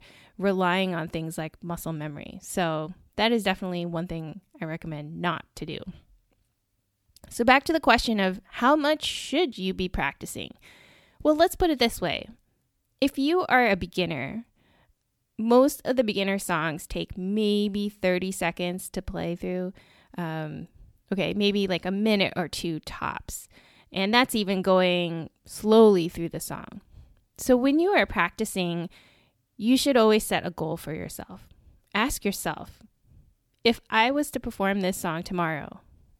relying on things like muscle memory. So, that is definitely one thing I recommend not to do. So, back to the question of how much should you be practicing? Well, let's put it this way if you are a beginner, most of the beginner songs take maybe 30 seconds to play through. Um, okay, maybe like a minute or two tops. And that's even going slowly through the song. So when you are practicing, you should always set a goal for yourself. Ask yourself if I was to perform this song tomorrow,